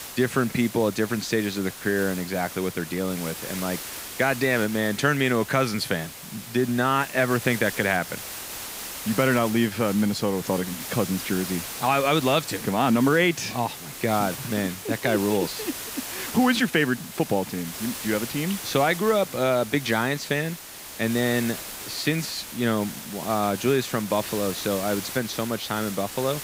different people at different stages of the career and exactly what they're dealing with. And like, God damn it, man, turned me into a Cousins fan. Did not ever think that could happen. You better not leave uh, Minnesota without a cousin's jersey. Oh, I, I would love to. Come on, number eight. Oh my God, man, that guy rules. Who is your favorite football team? Do you have a team? So I grew up a uh, big Giants fan. And then since you know, uh, Julia's from Buffalo, so I would spend so much time in Buffalo.